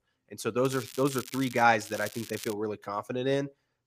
And so those are those are three guys that I think they feel really confident in